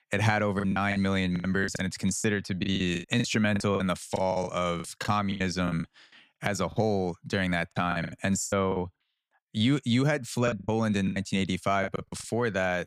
it had over 9 million members and it's considered to be instrumental in the fall of communism as a whole during that time and so you you had fled poland in 1985 but before that